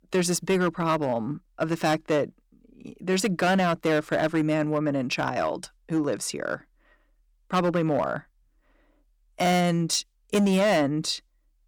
there's this bigger problem of the fact that there's a gun out there for every man, woman, and child who lives here, probably more. And in the end,